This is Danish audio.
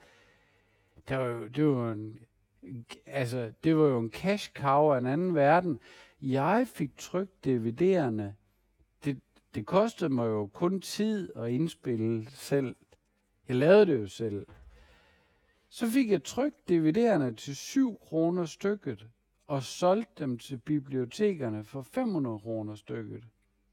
det var, jo, det var en, altså det var jo en cash cow af en anden verden. Jeg fik trykt DVD'erne. Det, det kostede mig jo kun tid at indspille selv. Jeg lavede det jo selv. Så fik jeg trykt DVD'erne til 7 kroner stykket og solgte dem til bibliotekerne for 500 kroner stykket.